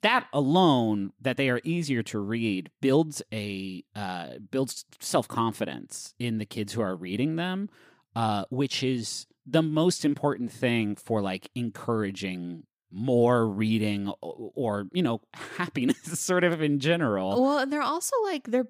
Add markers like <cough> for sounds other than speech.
that alone that they are easier to read builds a uh, builds self-confidence in the kids who are reading them uh, which is the most important thing for like encouraging more reading or, or you know happiness <laughs> sort of in general well and they're also like they're